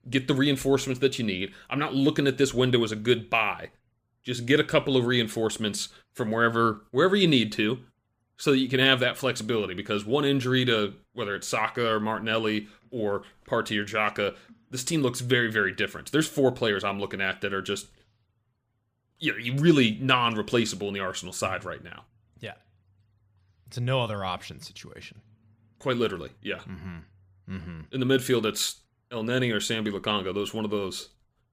Get the reinforcements that you need. I'm not looking at this window as a good buy. Just get a couple of reinforcements from wherever, wherever you need to, so that you can have that flexibility. Because one injury to whether it's Saka or Martinelli or Partey or Jaka, this team looks very very different. There's four players I'm looking at that are just you know, really non replaceable in the Arsenal side right now. Yeah, it's a no other option situation. Quite literally, yeah. Mm-hmm. Mm-hmm. In the midfield, it's El Nenny or Sambi Laconga, Those one of those.